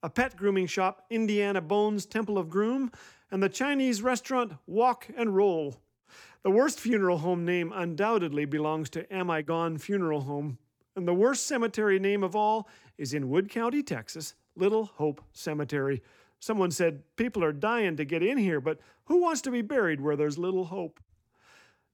a pet grooming shop, Indiana Bones Temple of Groom, and the Chinese restaurant, Walk and Roll. The worst funeral home name undoubtedly belongs to Am I Gone Funeral Home. And the worst cemetery name of all is in Wood County, Texas, Little Hope Cemetery. Someone said people are dying to get in here, but who wants to be buried where there's little hope?